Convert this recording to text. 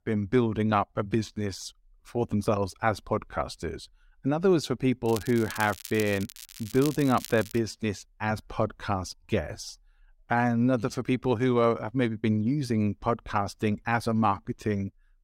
been building up a business for themselves as podcasters. Another was for people who have been building up their business as podcast guests. And another for people who are, have maybe been using podcasting as a marketing